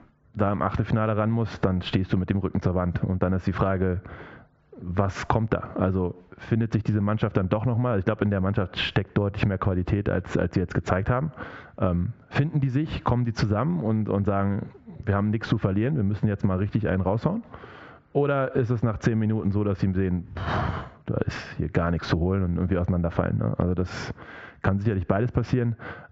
da im Achtelfinale ran musst, dann stehst du mit dem Rücken zur Wand. Und dann ist die Frage, was kommt da? Also findet sich diese Mannschaft dann doch nochmal? Also ich glaube, in der Mannschaft steckt deutlich mehr Qualität, als, als sie jetzt gezeigt haben. Ähm, finden die sich? Kommen die zusammen und, und sagen: Wir haben nichts zu verlieren, wir müssen jetzt mal richtig einen raushauen? Oder ist es nach zehn Minuten so, dass sie sehen, pff, da ist hier gar nichts zu holen und irgendwie auseinanderfallen. Also das kann sicherlich beides passieren.